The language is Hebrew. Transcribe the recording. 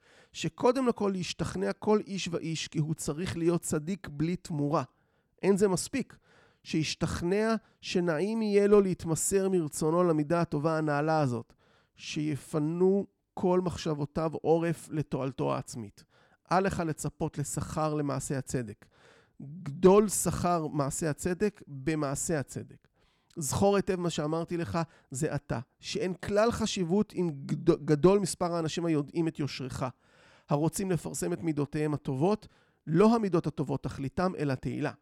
שקודם לכל להשתכנע כל איש ואיש כי הוא צריך להיות צדיק בלי תמורה, אין זה מספיק, שישתכנע שנעים יהיה לו להתמסר מרצונו למידה הטובה הנעלה הזאת, שיפנו כל מחשבותיו עורף לתועלתו העצמית. אל לך לצפות לשכר למעשה הצדק. גדול שכר מעשה הצדק במעשה הצדק. זכור היטב מה שאמרתי לך, זה אתה. שאין כלל חשיבות עם גדול, גדול מספר האנשים היודעים את יושרך. הרוצים לפרסם את מידותיהם הטובות, לא המידות הטובות תכליתם, אל אלא תהילה.